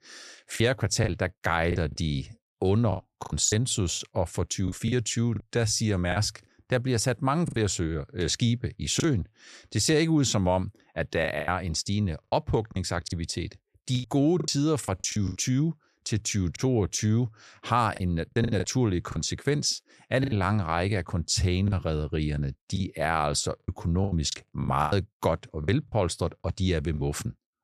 Fjerde kvartal, der guider de under konsensus, og for 2024, der siger Mærsk, der bliver sat mange flere søger, øh, skibe i søen. Det ser ikke ud som om, at der er en stigende ophugningsaktivitet. De gode tider fra 2020 til 2022 har en, den naturlige konsekvens, at en lang række af containerredderierne, de er altså økonomisk meget godt og velpolstret, og de er ved muffen.